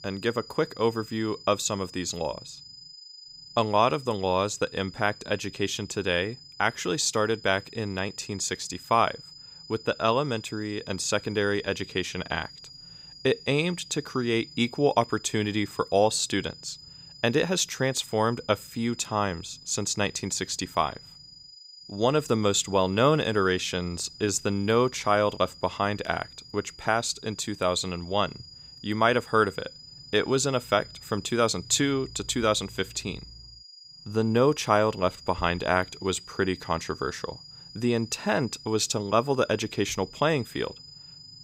and give a quick overview of some of these laws. A lot of the laws that impact education today actually started back in 1965 with the Elementary and Secondary Education Act. It aimed to create equal opportunity for all students. And it has transformed a few times since 1965. One of the most well known iterations is the No Child Left Behind Act, which passed in 2001. You might have heard of it. It was in effect from 2002 to 2015. The No Child Left Behind Act was pretty controversial. The intent was to level the educational playing field,